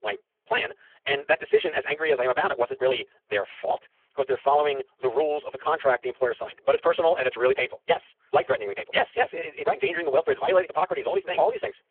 my plan. And that decision, as angry as I am about it, wasn't really their fault. Because they're following the rules of the contract the employer signed, but it's personal and it's really painful. Yes, life-threateningly painful. Yes, yes, it, it, it's right. endangering the welfare. It's violating Hippocrates. All these things. All these things.